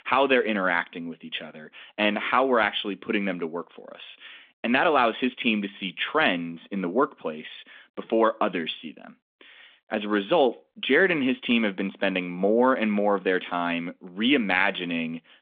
how they're interacting with each other, and how we're actually putting them to work for us. And that allows his team to see trends in the workplace before others see them. As a result, Jared and his team have been spending more and more of their time reimagining